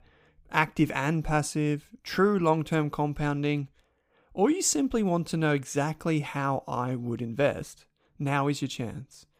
active and passive true long-term compounding or you simply want to know exactly how i would invest now is your chance